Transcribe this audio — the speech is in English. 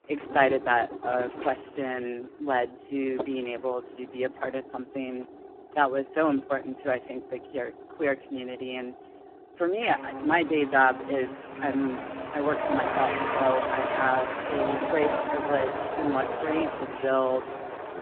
excited that a question led to being able to be a part of something that was so important to, I think, the queer, queer community. And for me, my day job is um, I work for myself. So I have a great privilege and luxury to build.